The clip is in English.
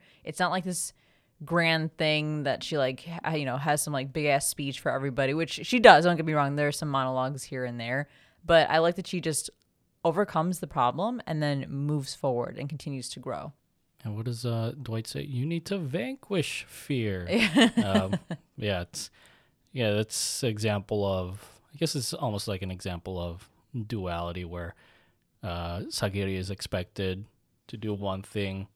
It's not like this grand thing that she like you know has some like big ass speech for everybody, which she does. don't get me wrong. There are some monologues here and there, but I like that she just overcomes the problem and then moves forward and continues to grow and what does uh, Dwight say? you need to vanquish fear um, yeah, it's yeah, that's example of i guess it's almost like an example of duality where. Uh, Sagiri is expected to do one thing